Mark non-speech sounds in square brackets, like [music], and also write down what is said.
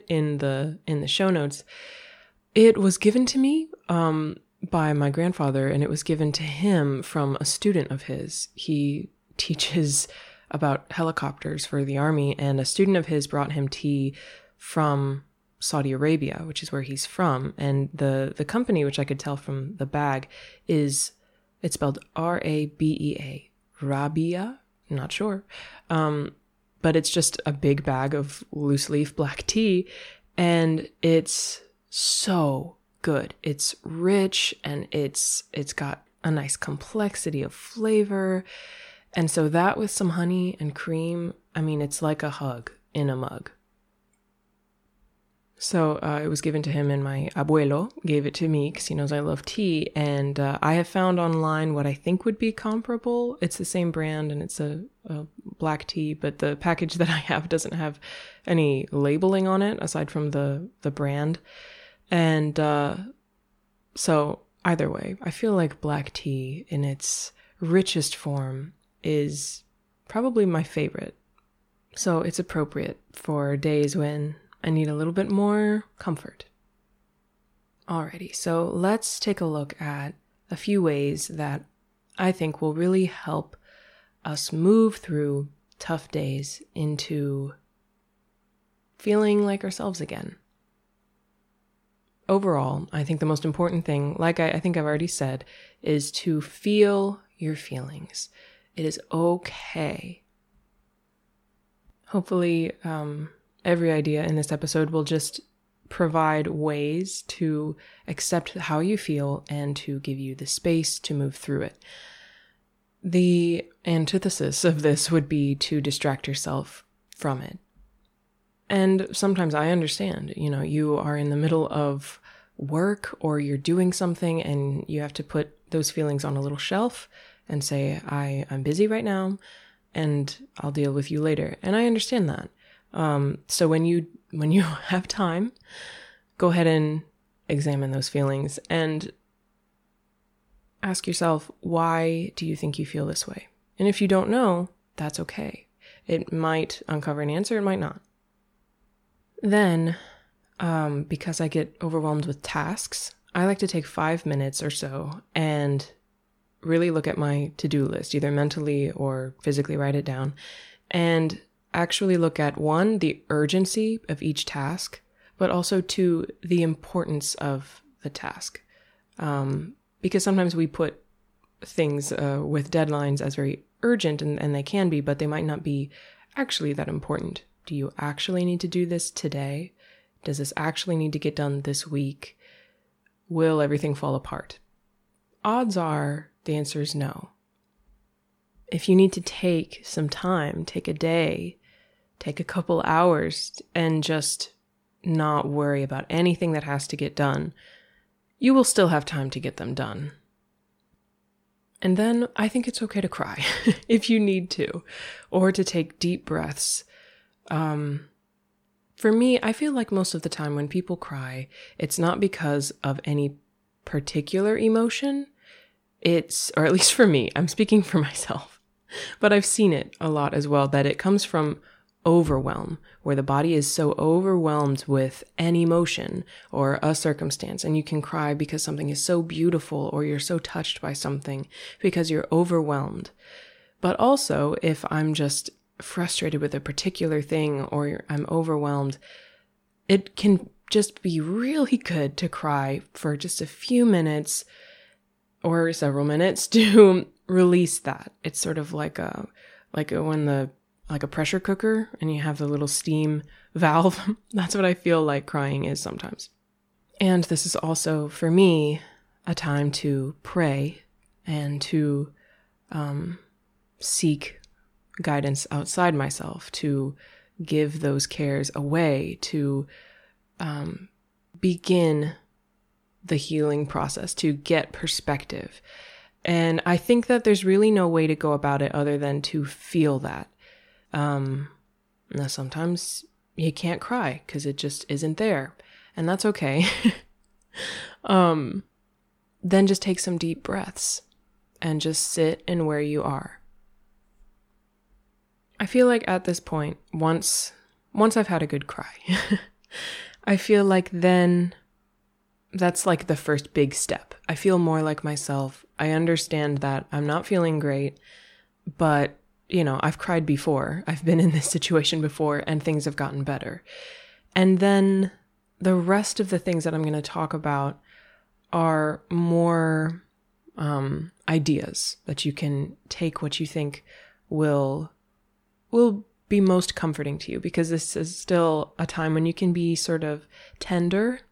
in the in the show notes it was given to me um, by my grandfather and it was given to him from a student of his he teaches about helicopters for the army and a student of his brought him tea from saudi arabia which is where he's from and the, the company which i could tell from the bag is it's spelled r-a-b-e-a rabia I'm not sure um, but it's just a big bag of loose leaf black tea and it's so good it's rich and it's it's got a nice complexity of flavor and so that with some honey and cream i mean it's like a hug in a mug so, uh, it was given to him, and my abuelo gave it to me because he knows I love tea. And uh, I have found online what I think would be comparable. It's the same brand and it's a, a black tea, but the package that I have doesn't have any labeling on it aside from the, the brand. And uh, so, either way, I feel like black tea in its richest form is probably my favorite. So, it's appropriate for days when i need a little bit more comfort alrighty so let's take a look at a few ways that i think will really help us move through tough days into feeling like ourselves again overall i think the most important thing like i, I think i've already said is to feel your feelings it is okay hopefully um Every idea in this episode will just provide ways to accept how you feel and to give you the space to move through it. The antithesis of this would be to distract yourself from it. And sometimes I understand, you know, you are in the middle of work or you're doing something and you have to put those feelings on a little shelf and say, I, I'm busy right now and I'll deal with you later. And I understand that. Um so when you when you have time go ahead and examine those feelings and ask yourself why do you think you feel this way and if you don't know that's okay it might uncover an answer it might not then um because I get overwhelmed with tasks I like to take 5 minutes or so and really look at my to-do list either mentally or physically write it down and Actually look at one, the urgency of each task, but also two, the importance of the task. Um, because sometimes we put things uh, with deadlines as very urgent and, and they can be, but they might not be actually that important. Do you actually need to do this today? Does this actually need to get done this week? Will everything fall apart? Odds are the answer is no. If you need to take some time, take a day take a couple hours and just not worry about anything that has to get done you will still have time to get them done and then i think it's okay to cry [laughs] if you need to or to take deep breaths um for me i feel like most of the time when people cry it's not because of any particular emotion it's or at least for me i'm speaking for myself but i've seen it a lot as well that it comes from overwhelm where the body is so overwhelmed with an emotion or a circumstance and you can cry because something is so beautiful or you're so touched by something because you're overwhelmed but also if i'm just frustrated with a particular thing or i'm overwhelmed it can just be really good to cry for just a few minutes or several minutes to [laughs] release that it's sort of like a like when the like a pressure cooker, and you have the little steam valve. [laughs] That's what I feel like crying is sometimes. And this is also for me a time to pray and to um, seek guidance outside myself, to give those cares away, to um, begin the healing process, to get perspective. And I think that there's really no way to go about it other than to feel that um now sometimes you can't cry because it just isn't there and that's okay [laughs] um then just take some deep breaths and just sit in where you are i feel like at this point once once i've had a good cry [laughs] i feel like then that's like the first big step i feel more like myself i understand that i'm not feeling great but you know I've cried before I've been in this situation before and things have gotten better and then the rest of the things that I'm going to talk about are more um ideas that you can take what you think will will be most comforting to you because this is still a time when you can be sort of tender